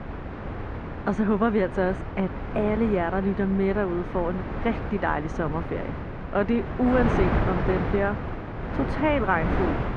Og så håber vi altså også, at alle jer, der lytter med derude, får en rigtig dejlig sommerferie. Og det er uanset, om den bliver totalt regnfuld,